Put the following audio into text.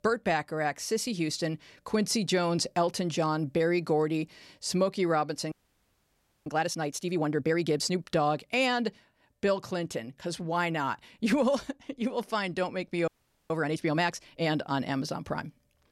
Burt Bacharach, Sissy Houston, Quincy Jones, Elton John, Barry Gordy, Smokey Robinson, Gladys Knight, Stevie Wonder, Barry Gibbs, Snoop Dogg, and Bill Clinton. Because why not? You will, you will find Don't Make Me Over on HBO Max and on Amazon Prime.